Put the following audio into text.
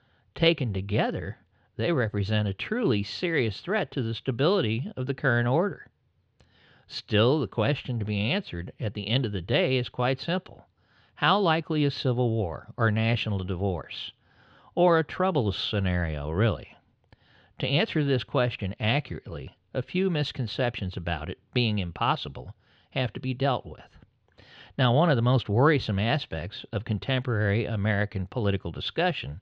Taken together, they represent a truly serious threat to the stability of the current order. Still, the question to be answered at the end of the day is quite simple. How likely is civil war or national divorce? Or a troubles scenario, really? To answer this question accurately, a few misconceptions about it being impossible have to be dealt with. Now, one of the most worrisome aspects of contemporary American political discussion